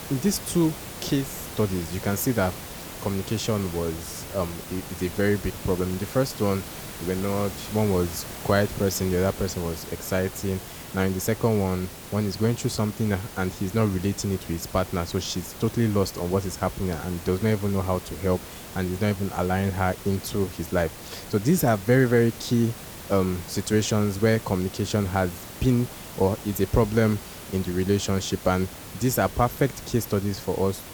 in these two case studies, you can see that communication was um is a very big problem. In The first one the one was a quiet person, the other person was exciting. Now in the second one one is going through something and he's not relating it to his partner. So she's totally lost on what is happening and doesn't even know how to help and is not even align her into his life. So these are very very key um, situations where communication has been or is a problem in the relationship and these are perfect case studies for us